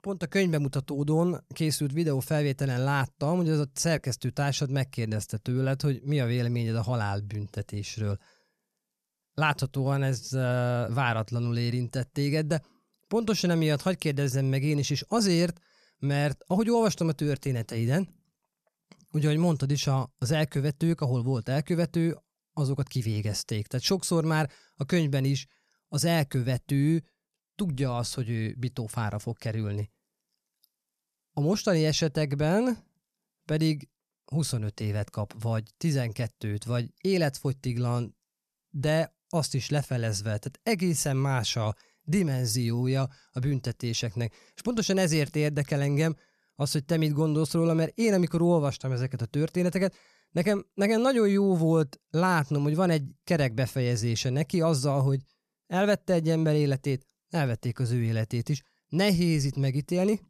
pont a könyvemutatódon készült videó videófelvételen láttam, hogy az a szerkesztő társad megkérdezte tőled, hogy mi a véleményed a halálbüntetésről láthatóan ez uh, váratlanul érintett téged, de pontosan emiatt hagyd kérdezzem meg én is, is azért, mert ahogy olvastam a történeteiden, ugye, ahogy mondtad is, az elkövetők, ahol volt elkövető, azokat kivégezték. Tehát sokszor már a könyvben is az elkövető tudja azt, hogy ő bitófára fog kerülni. A mostani esetekben pedig 25 évet kap, vagy 12-t, vagy életfogytiglan, de azt is lefelezve, tehát egészen más a dimenziója a büntetéseknek. És pontosan ezért érdekel engem az, hogy te mit gondolsz róla, mert én amikor olvastam ezeket a történeteket, nekem, nekem, nagyon jó volt látnom, hogy van egy kerek befejezése neki azzal, hogy elvette egy ember életét, elvették az ő életét is. Nehéz itt megítélni,